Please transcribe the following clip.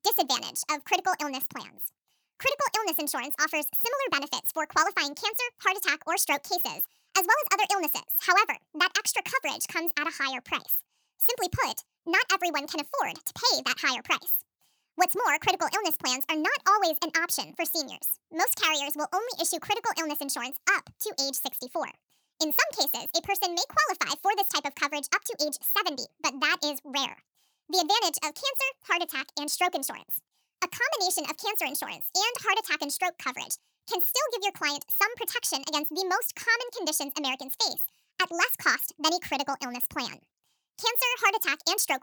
disadvantage of critical illness plans. Critical illness insurance offers similar benefits for qualifying cancer, heart attack, or stroke cases, as well as other illnesses. However, that extra coverage comes at a higher price. Simply put, not everyone can afford to pay that higher price. What's more, critical illness plans are not always an option for seniors. Most carriers will only issue critical illness insurance up to age 64. In some cases, a person may qualify for this type of coverage up to age 70, but that is rare. The advantage of cancer, heart attack, and stroke insurance. A combination of cancer insurance and heart attack and stroke coverage can still give your client some protection against the most common conditions Americans face at less cost than a critical illness plan. Cancer, heart attack, and